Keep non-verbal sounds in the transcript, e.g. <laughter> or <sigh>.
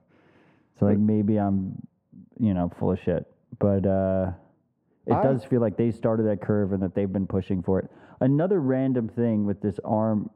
<laughs> so like but, maybe i'm you know full of shit but uh it does I, feel like they started that curve and that they've been pushing for it. Another random thing with this ARM